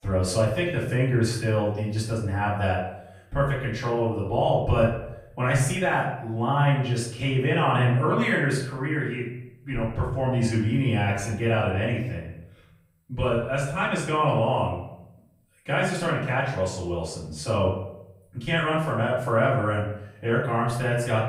so i think the fingers still he just doesn't have that perfect control over the ball but when i see that line just cave in on him earlier in his career he'd you know perform these houdini acts and get out of anything but as time has gone along guys are starting to catch russell wilson so he can't run from it forever and eric armstead's got